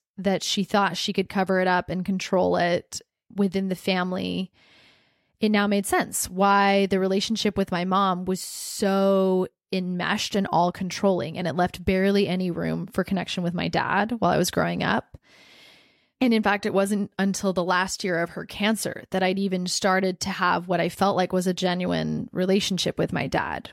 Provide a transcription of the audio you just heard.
that she thought she could cover it up and control it within the family, it now made sense why the relationship with my mom was so enmeshed and all controlling. And it left barely any room for connection with my dad while I was growing up. And in fact, it wasn't until the last year of her cancer that I'd even started to have what I felt like was a genuine relationship with my dad,